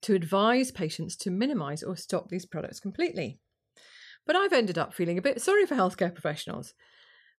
to advise patients to minimize or stop these products completely. But I've ended up feeling a bit sorry for healthcare professionals.